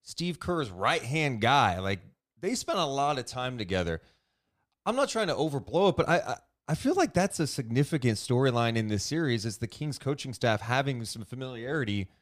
Steve Kerr's right hand guy. Like they spent a lot of time together. I'm not trying to overblow it, but I. I I feel like that's a significant storyline in this series: is the Kings' coaching staff having some familiarity